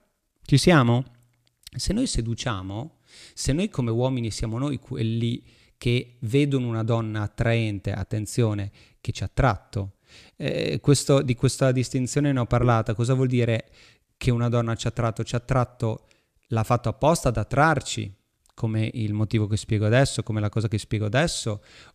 Ci siamo? Se noi seduciamo, se noi come uomini siamo noi quelli che vedono una donna attraente, attenzione, che ci ha tratto, eh, di questa distinzione ne ho parlata, cosa vuol dire che una donna ci ha tratto? Ci ha tratto, l'ha fatto apposta ad attrarci, come il motivo che spiego adesso, come la cosa che spiego adesso,